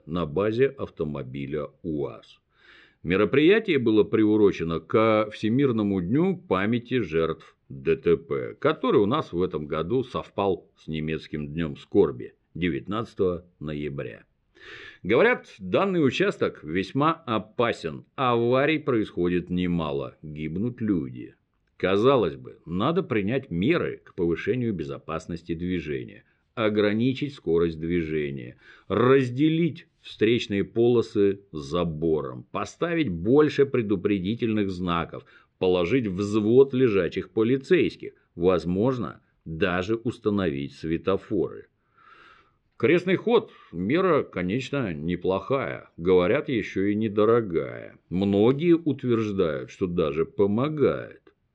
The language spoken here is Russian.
на базе автомобиля УАЗ. Мероприятие было приурочено к Всемирному дню памяти жертв ДТП, который у нас в этом году совпал с немецким днем скорби. 19 ноября. Говорят, данный участок весьма опасен, аварий происходит немало, гибнут люди. Казалось бы, надо принять меры к повышению безопасности движения, ограничить скорость движения, разделить встречные полосы забором, поставить больше предупредительных знаков, положить взвод лежачих полицейских, возможно, даже установить светофоры. Крестный ход – мера, конечно, неплохая, говорят, еще и недорогая. Многие утверждают, что даже помогает.